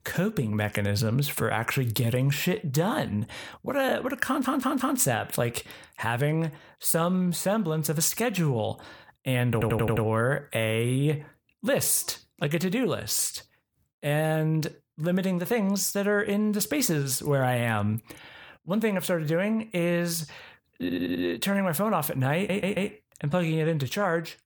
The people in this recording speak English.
coping mechanisms for actually getting shit done. what a what a concept, Like having some semblance of a schedule and or a list, like a to-do list, and limiting the things that are in the spaces where I am. One thing I've started doing is turning my phone off at night, and plugging it into charge